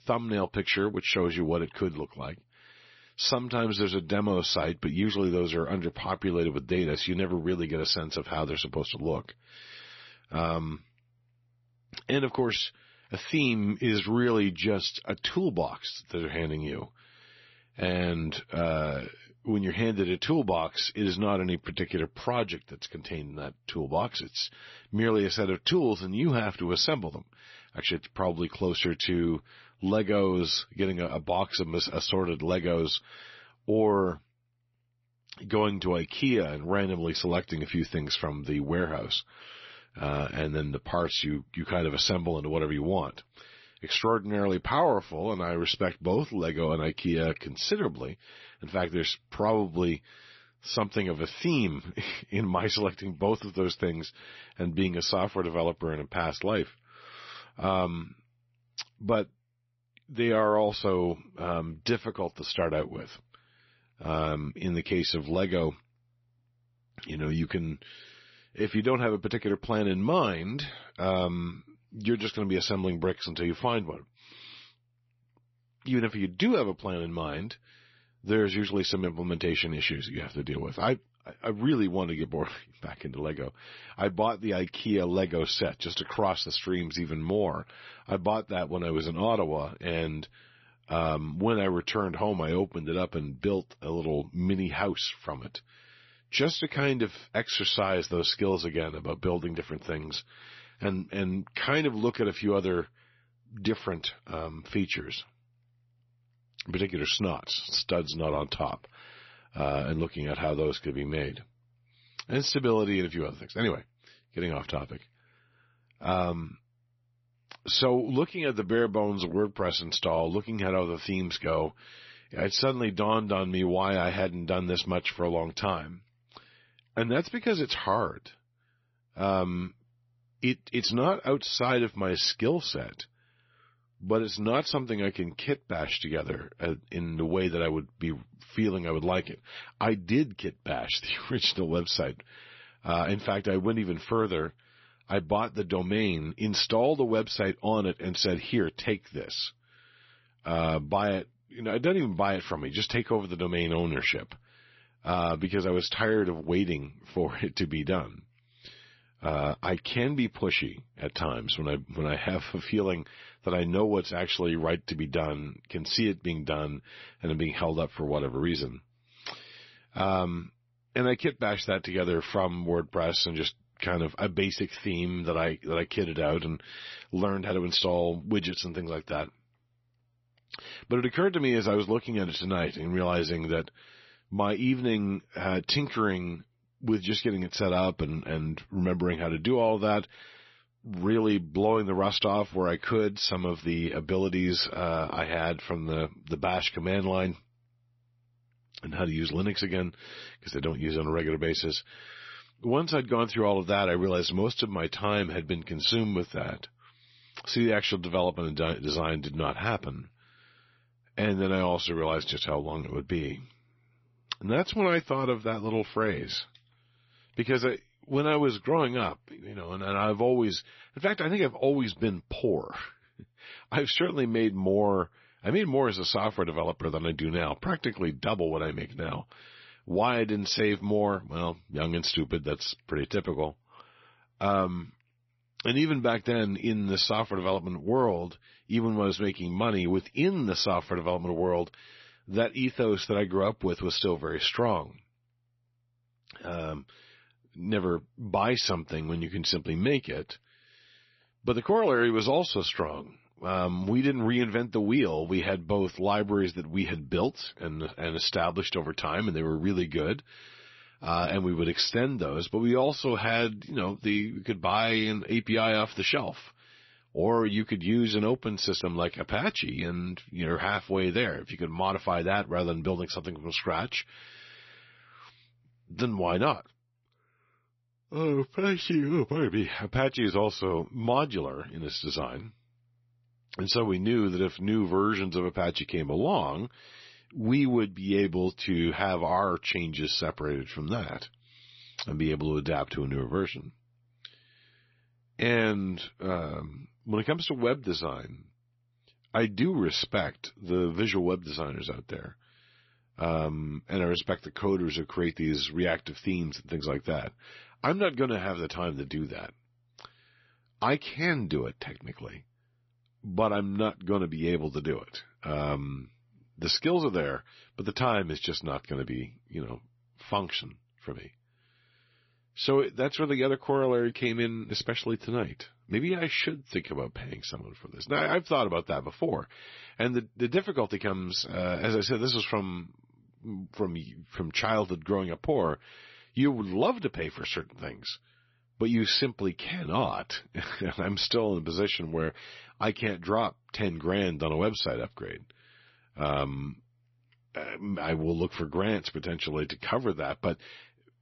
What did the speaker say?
thumbnail picture which shows you what it could look like. Sometimes there's a demo site, but usually those are underpopulated with data, so you never really get a sense of how they're supposed to look. Um, and of course, a theme is really just a toolbox that they're handing you. And uh, when you're handed a toolbox, it is not any particular project that's contained in that toolbox. It's merely a set of tools and you have to assemble them. Actually, it's probably closer to Legos, getting a box of assorted Legos, or going to IKEA and randomly selecting a few things from the warehouse. Uh, and then the parts you, you kind of assemble into whatever you want extraordinarily powerful, and I respect both Lego and IKEA considerably. In fact, there's probably something of a theme in my selecting both of those things and being a software developer in a past life. Um, but they are also um difficult to start out with. Um in the case of Lego, you know, you can if you don't have a particular plan in mind, um, you're just going to be assembling bricks until you find one. Even if you do have a plan in mind, there's usually some implementation issues that you have to deal with. I I really want to get bored back into Lego. I bought the IKEA Lego set just across the streams, even more. I bought that when I was in Ottawa. And um, when I returned home, I opened it up and built a little mini house from it. Just to kind of exercise those skills again about building different things and, and kind of look at a few other different um, features, in particular, snots, studs not on top, uh, and looking at how those could be made, and stability, and a few other things. Anyway, getting off topic. Um, so, looking at the bare bones WordPress install, looking at how the themes go, it suddenly dawned on me why I hadn't done this much for a long time and that's because it's hard um, it, it's not outside of my skill set but it's not something i can kit bash together in the way that i would be feeling i would like it i did kit bash the original website uh, in fact i went even further i bought the domain installed the website on it and said here take this uh, buy it you know it do not even buy it from me just take over the domain ownership uh, because I was tired of waiting for it to be done, uh, I can be pushy at times when i when I have a feeling that I know what's actually right to be done, can see it being done and' I'm being held up for whatever reason um, and I kitbashed that together from WordPress and just kind of a basic theme that i that I kitted out and learned how to install widgets and things like that. but it occurred to me as I was looking at it tonight and realizing that. My evening uh, tinkering with just getting it set up and, and remembering how to do all of that, really blowing the rust off where I could, some of the abilities uh, I had from the, the bash command line and how to use Linux again, because I don't use it on a regular basis. Once I'd gone through all of that, I realized most of my time had been consumed with that. See, so the actual development and de- design did not happen. And then I also realized just how long it would be. And that's when I thought of that little phrase. Because I, when I was growing up, you know, and, and I've always, in fact, I think I've always been poor. I've certainly made more. I made more as a software developer than I do now, practically double what I make now. Why I didn't save more? Well, young and stupid, that's pretty typical. Um, and even back then in the software development world, even when I was making money within the software development world, that ethos that I grew up with was still very strong. Um, never buy something when you can simply make it. But the corollary was also strong. Um, we didn't reinvent the wheel. We had both libraries that we had built and, and established over time, and they were really good, uh, and we would extend those. But we also had, you know, the, we could buy an API off the shelf. Or you could use an open system like Apache, and you're know, halfway there. If you could modify that rather than building something from scratch, then why not? Oh, Apache! Oh, Apache is also modular in its design, and so we knew that if new versions of Apache came along, we would be able to have our changes separated from that, and be able to adapt to a newer version. And um, when it comes to web design, I do respect the visual web designers out there. Um, and I respect the coders who create these reactive themes and things like that. I'm not going to have the time to do that. I can do it technically, but I'm not going to be able to do it. Um, the skills are there, but the time is just not going to be, you know, function for me. So that's where the other corollary came in especially tonight. Maybe I should think about paying someone for this. Now I've thought about that before. And the, the difficulty comes uh, as I said this is from from from childhood growing up poor, you would love to pay for certain things, but you simply cannot. I'm still in a position where I can't drop 10 grand on a website upgrade. Um I will look for grants potentially to cover that, but